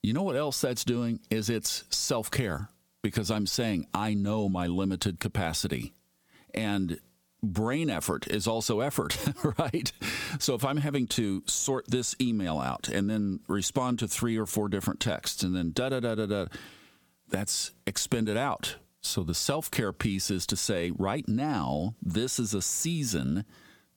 you know what else that's doing is it's self-care because i'm saying i know my limited capacity and Brain effort is also effort, right? So if I'm having to sort this email out and then respond to three or four different texts and then da, da da da da, that's expended out. So the self-care piece is to say, right now, this is a season